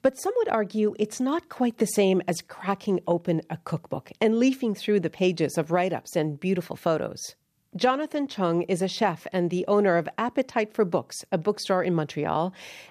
but some would argue it's not quite the same as cracking open a cookbook and leafing through the pages of write-ups and beautiful photos jonathan chung is a chef and the owner of appetite for books a bookstore in montreal